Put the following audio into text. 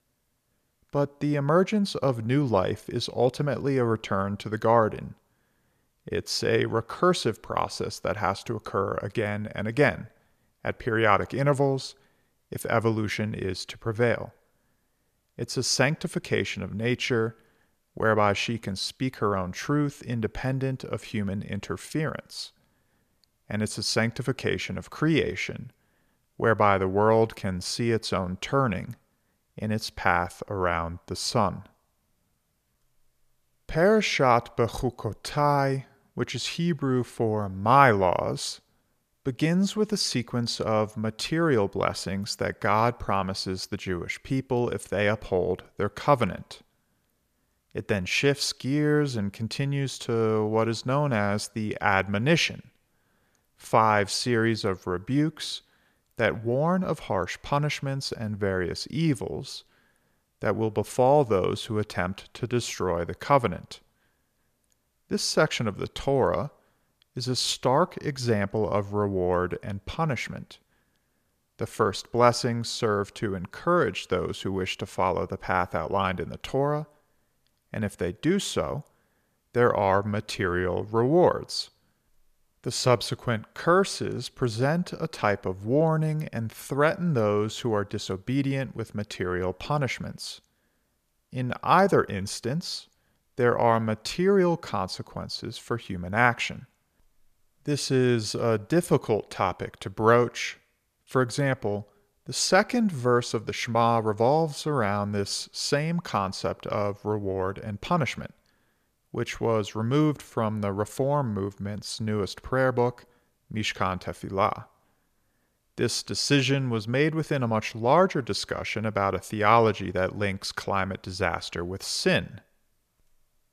But the emergence of new life is ultimately a return to the garden. It's a recursive process that has to occur again and again, at periodic intervals, if evolution is to prevail. It's a sanctification of nature, whereby she can speak her own truth independent of human interference. And it's a sanctification of creation, whereby the world can see its own turning. In its path around the sun. Parashat Bechukotai, which is Hebrew for My Laws, begins with a sequence of material blessings that God promises the Jewish people if they uphold their covenant. It then shifts gears and continues to what is known as the Admonition five series of rebukes that warn of harsh punishments and various evils that will befall those who attempt to destroy the covenant this section of the torah is a stark example of reward and punishment the first blessings serve to encourage those who wish to follow the path outlined in the torah and if they do so there are material rewards the subsequent curses present a type of warning and threaten those who are disobedient with material punishments. In either instance, there are material consequences for human action. This is a difficult topic to broach. For example, the second verse of the Shema revolves around this same concept of reward and punishment. Which was removed from the Reform Movement's newest prayer book, Mishkan Tefillah. This decision was made within a much larger discussion about a theology that links climate disaster with sin.